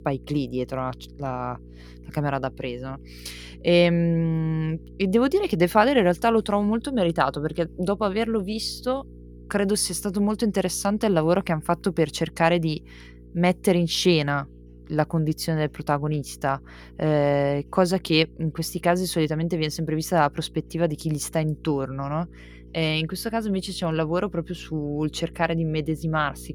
Lee dietro la, la, la camera da presa e, e devo dire che The Fader: in realtà lo trovo molto meritato perché dopo averlo visto credo sia stato molto interessante il lavoro che hanno fatto per cercare di mettere in scena la condizione del protagonista eh, cosa che in questi casi solitamente viene sempre vista dalla prospettiva di chi gli sta intorno, no? E in questo caso invece c'è un lavoro proprio sul cercare di medesimarsi